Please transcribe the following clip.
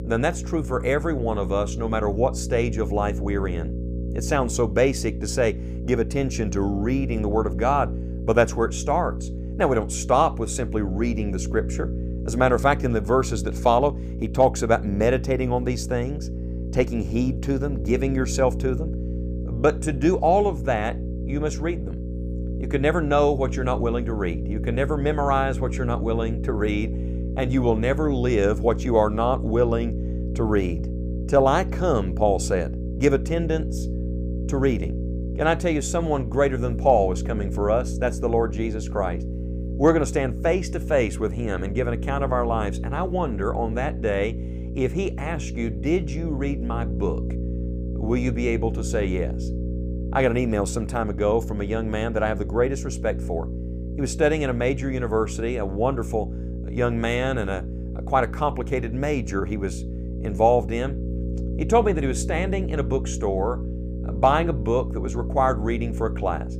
then that's true for every one of us, no matter what stage of life we're in. It sounds so basic to say, give attention to reading the Word of God, but that's where it starts. Now, we don't stop with simply reading the Scripture. As a matter of fact, in the verses that follow, he talks about meditating on these things, taking heed to them, giving yourself to them. But to do all of that, you must read them. You can never know what you're not willing to read. You can never memorize what you're not willing to read. And you will never live what you are not willing to read. Till I come, Paul said. Give attendance to reading. Can I tell you, someone greater than Paul is coming for us? That's the Lord Jesus Christ. We're going to stand face to face with Him and give an account of our lives. And I wonder on that day, if He asks you, "Did you read my book?" Will you be able to say yes? I got an email some time ago from a young man that I have the greatest respect for. He was studying in a major university, a wonderful young man, and a, a quite a complicated major he was involved in. He told me that he was standing in a bookstore, uh, buying a book that was required reading for a class.